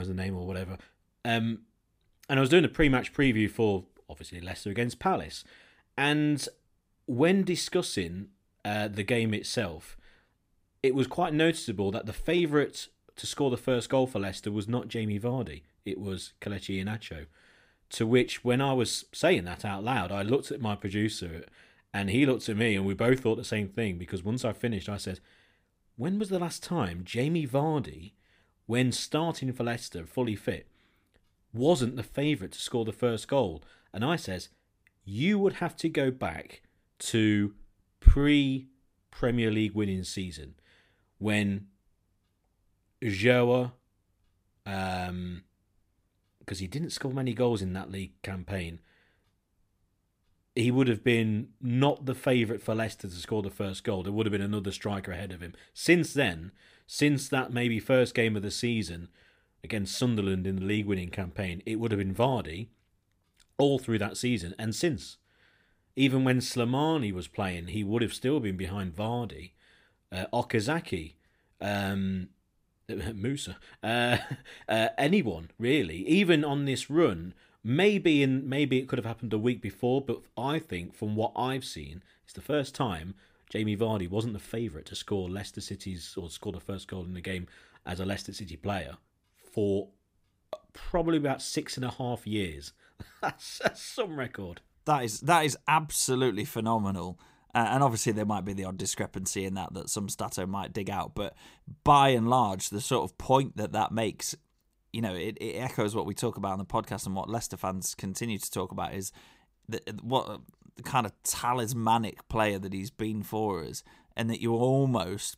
the name or whatever. Um, and I was doing a pre match preview for obviously Leicester against Palace. And when discussing uh, the game itself, it was quite noticeable that the favourite to score the first goal for leicester was not jamie vardy it was caleche inattoch to which when i was saying that out loud i looked at my producer and he looked at me and we both thought the same thing because once i finished i said when was the last time jamie vardy when starting for leicester fully fit wasn't the favourite to score the first goal and i says you would have to go back to pre-premier league winning season when because um, he didn't score many goals in that league campaign, he would have been not the favourite for Leicester to score the first goal. There would have been another striker ahead of him. Since then, since that maybe first game of the season against Sunderland in the league-winning campaign, it would have been Vardy all through that season. And since, even when Slamani was playing, he would have still been behind Vardy. Uh, Okazaki... Um, musa uh, uh, anyone really even on this run maybe in maybe it could have happened a week before but i think from what i've seen it's the first time jamie vardy wasn't the favourite to score leicester city's or score the first goal in the game as a leicester city player for probably about six and a half years that's, that's some record that is that is absolutely phenomenal and obviously there might be the odd discrepancy in that that some stato might dig out but by and large the sort of point that that makes you know it, it echoes what we talk about in the podcast and what leicester fans continue to talk about is the what the kind of talismanic player that he's been for us and that you almost